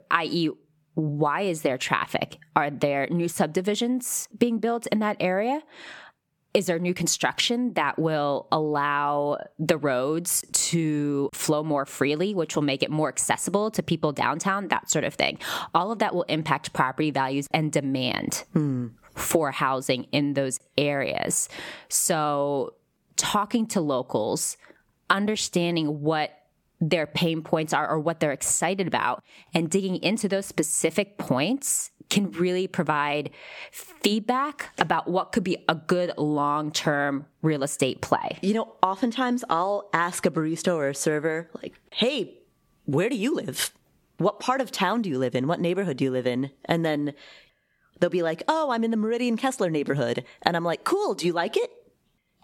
i.e., why is there traffic? Are there new subdivisions being built in that area? Is there new construction that will allow the roads to flow more freely, which will make it more accessible to people downtown? That sort of thing. All of that will impact property values and demand mm. for housing in those areas. So, talking to locals, understanding what their pain points are or what they're excited about, and digging into those specific points can really provide. Feedback about what could be a good long term real estate play. You know, oftentimes I'll ask a barista or a server, like, hey, where do you live? What part of town do you live in? What neighborhood do you live in? And then they'll be like, oh, I'm in the Meridian Kessler neighborhood. And I'm like, cool, do you like it?